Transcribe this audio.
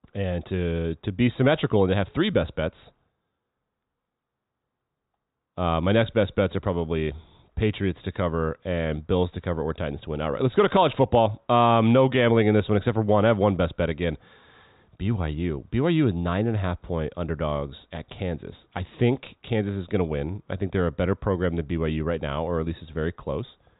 And to to be symmetrical and to have three best bets. Uh, my next best bets are probably Patriots to cover and Bills to cover or Titans to win. All right, let's go to college football. Um, no gambling in this one except for one. I have one best bet again BYU. BYU is nine and a half point underdogs at Kansas. I think Kansas is going to win. I think they're a better program than BYU right now, or at least it's very close.